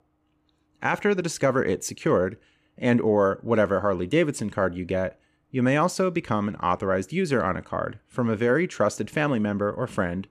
After the Discover it secured and or whatever Harley Davidson card you get you may also become an authorized user on a card from a very trusted family member or friend